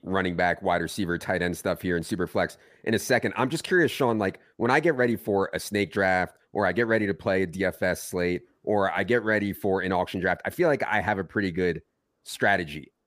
running back wide receiver tight end stuff here in super flex in a second i'm just curious sean like when i get ready for a snake draft or i get ready to play a dfs slate or I get ready for an auction draft. I feel like I have a pretty good strategy.